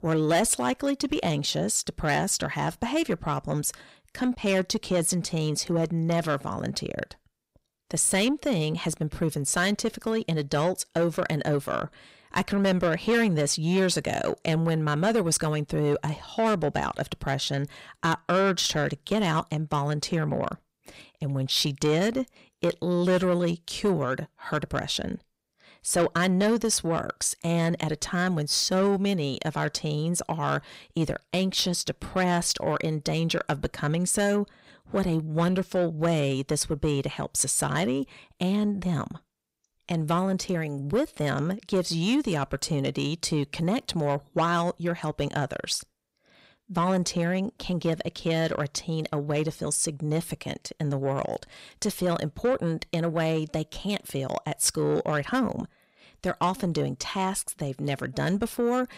were less likely to be anxious, depressed, or have behavior problems compared to kids and teens who had never volunteered. The same thing has been proven scientifically in adults over and over. I can remember hearing this years ago, and when my mother was going through a horrible bout of depression, I urged her to get out and volunteer more. And when she did, it literally cured her depression. So I know this works, and at a time when so many of our teens are either anxious, depressed, or in danger of becoming so, what a wonderful way this would be to help society and them. And volunteering with them gives you the opportunity to connect more while you're helping others. Volunteering can give a kid or a teen a way to feel significant in the world, to feel important in a way they can't feel at school or at home. They're often doing tasks they've never done before,